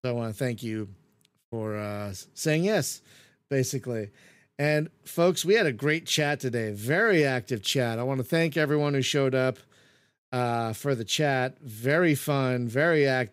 I want to thank you for uh saying yes. Basically, and folks, we had a great chat today. Very active chat. I want to thank everyone who showed up uh, for the chat. Very fun, very